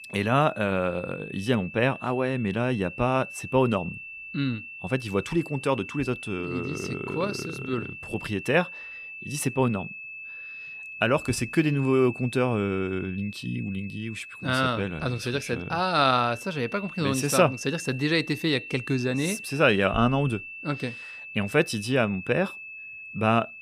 Et là, euh, il dit à mon père, ah ouais, mais là, il a pas c'est pas aux normes. Mm. En fait, il voit tous les compteurs de tous les autres euh, il dit, c'est quoi, euh, c'est ce propriétaires. Il dit, c'est pas aux normes. Alors que c'est que des nouveaux compteurs euh, Linky ou Lingy ou je sais plus comment ah. ça s'appelle. Ah, je donc dire que... Que c'est... ah ça, je n'avais pas compris. Mais dans c'est l'histoire. ça. Donc, ça veut dire que ça a déjà été fait il y a quelques années C'est ça, il y a un an ou deux. Okay. Et en fait, il dit à mon père bah